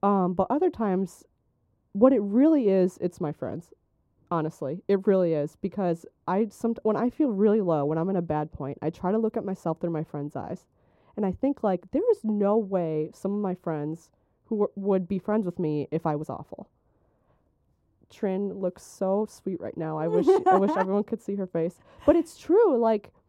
um, but other times what it really is it's my friends honestly it really is because i some, when i feel really low when i'm in a bad point i try to look at myself through my friend's eyes and I think like there is no way some of my friends who w- would be friends with me if I was awful. Trin looks so sweet right now. I wish I wish everyone could see her face. But it's true, like,